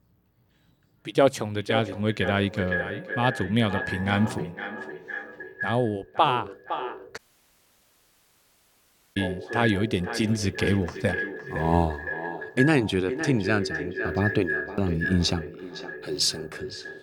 。比较穷的家庭会给他一个妈祖庙的平安符，然后我爸。可以他有一点金子给我这样。哦，哎、欸，那你觉得听你这样讲，爸爸对你让你印象很深刻